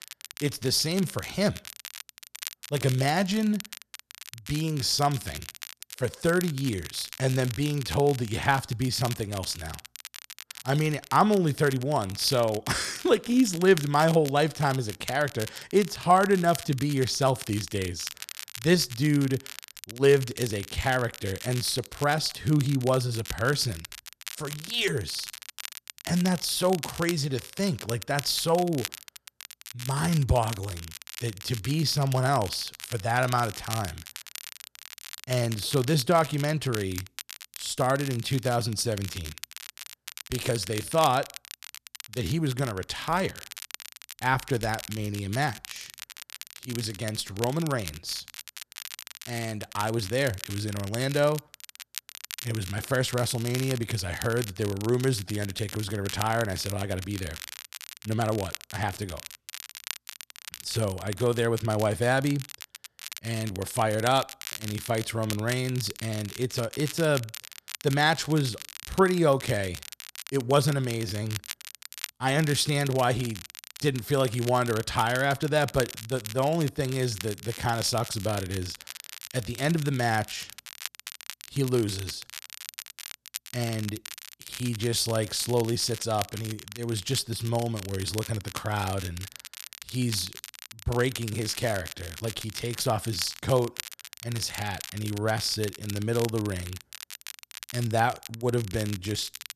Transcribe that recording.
it's the same for him. Like, imagine being something for 30 years and then being told that you have to be something else now. I mean, I'm only 31, so like he's lived my whole lifetime as a character. It's hard enough to be yourself these days. This dude lived as a character and suppressed who he was as a person for years and that's so crazy to think like that's so mind-boggling that to be someone else for that amount of time and so this documentary started in 2017 because they thought that he was going to retire after that mania match he was against roman reigns and i was there it was in orlando it was my first WrestleMania because I heard that there were rumors that The Undertaker was going to retire, and I said, oh, "I got to be there, no matter what. I have to go." So I go there with my wife Abby, and we're fired up. And he fights Roman Reigns, and it's a it's a the match was pretty okay. It wasn't amazing. I understand why he didn't feel like he wanted to retire after that, but the the only thing is that that kind of sucks about it is at the end of the match, he loses and he just like slowly sits up and he there was just this moment where he's looking at the crowd and he's breaking his character like he takes off his coat and his hat and he rests it in the middle of the ring and that would have been just